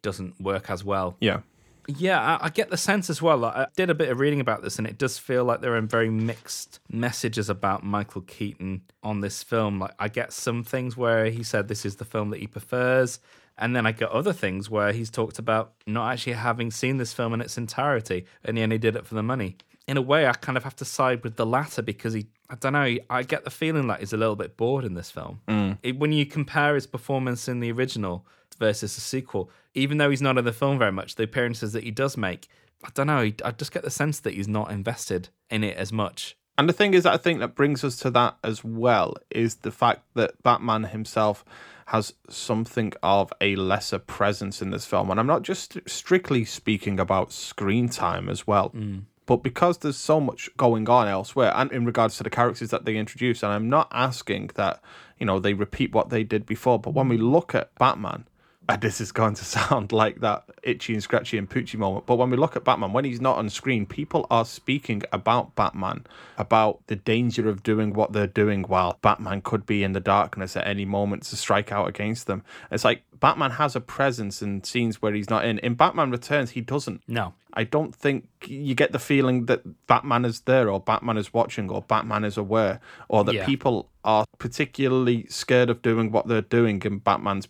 doesn't work as well yeah yeah, I get the sense as well. Like I did a bit of reading about this, and it does feel like there are very mixed messages about Michael Keaton on this film. Like, I get some things where he said this is the film that he prefers, and then I get other things where he's talked about not actually having seen this film in its entirety, and he only did it for the money. In a way, I kind of have to side with the latter because he—I don't know—I he, get the feeling that like he's a little bit bored in this film. Mm. It, when you compare his performance in the original versus the sequel. Even though he's not in the film very much, the appearances that he does make, I don't know. I just get the sense that he's not invested in it as much. And the thing is, that I think that brings us to that as well is the fact that Batman himself has something of a lesser presence in this film. And I'm not just strictly speaking about screen time as well, mm. but because there's so much going on elsewhere, and in regards to the characters that they introduce, and I'm not asking that you know they repeat what they did before, but when we look at Batman. And this is going to sound like that itchy and scratchy and poochy moment. But when we look at Batman, when he's not on screen, people are speaking about Batman, about the danger of doing what they're doing while Batman could be in the darkness at any moment to strike out against them. It's like Batman has a presence in scenes where he's not in. In Batman Returns, he doesn't. No i don't think you get the feeling that batman is there or batman is watching or batman is aware or that yeah. people are particularly scared of doing what they're doing in batman's